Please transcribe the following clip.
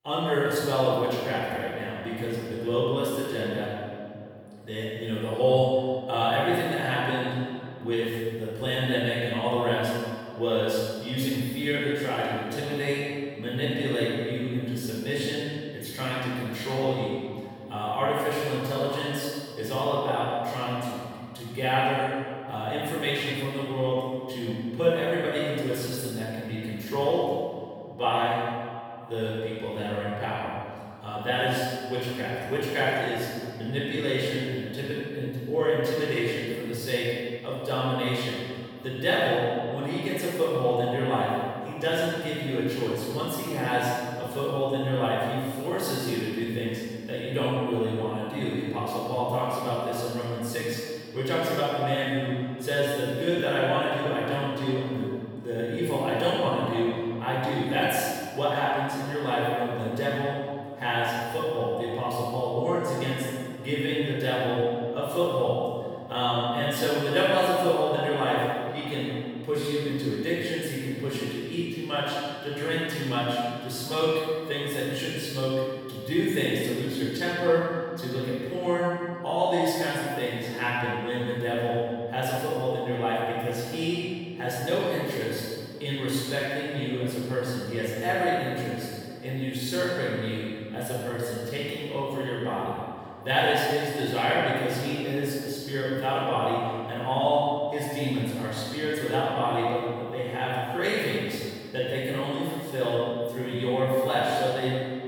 under a spell of witchcraft right now because of the globalist agenda. The you know the whole uh, everything that happened with the pandemic and all the rest was using fear to try to intimidate, manipulate you into submission. It's trying to control you. Uh, artificial intelligence is all about trying to to gather uh, information from the world to put everybody into a system that can be controlled by the people that are in power. Uh, that is witchcraft. Witchcraft is manipulation and intipi- int- or intimidation for the sake of domination. The devil, when he gets a foothold in your life, he doesn't give you a choice. Once he has a foothold in your life, he forces you to do things that you don't really want to do. The apostle Paul talks about this in Romans 6, where he talks about the man who says, The good that I want to do, I don't do, and the, the evil I don't want to do, I do. That's what happens in your life when the devil has a foothold. The apostle Paul warns against giving the devil a foothold. Um, and so when the devil has a foothold in your life he can push you into addictions he can push you to eat too much to drink too much to smoke things that you shouldn't smoke to do things to lose your temper to look at porn all these kinds of things happen when the devil has a foothold in your life because he has no interest in respecting you as a person, he has every interest in usurping you as a person, taking over your body. That is his desire because he is a spirit without a body, and all his demons are spirits without body, but they have cravings that they can only fulfill through your flesh. So they